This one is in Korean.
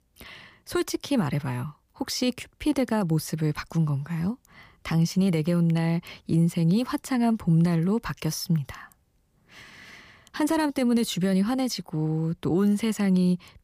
솔직히 말해봐요. 혹시 큐피드가 모습을 바꾼 건가요? 당신이 내게 온날 인생이 화창한 봄날로 바뀌었습니다. 한 사람 때문에 주변이 환해지고 또온 세상이